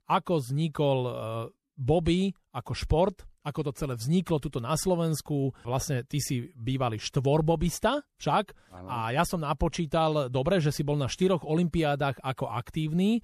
ako vznikol uh, Bobby ako šport, ako to celé vzniklo tuto na Slovensku. Vlastne ty si bývalý štvorbobista však ano. a ja som napočítal dobre, že si bol na štyroch olimpiádach ako aktívny